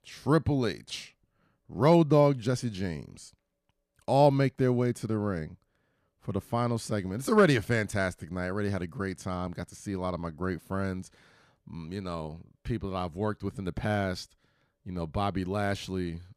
Triple H, Road Dog Jesse James, all make their way to the ring for the final segment. It's already a fantastic night. I already had a great time. Got to see a lot of my great friends, you know, people that I've worked with in the past. You know, Bobby Lashley,